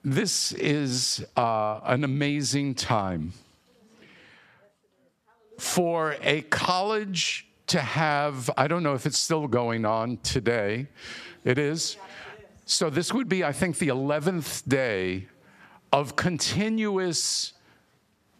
This is uh, an amazing time for a college to have, I don't know if it's still going on today, it is. So, this would be, I think, the 11th day of continuous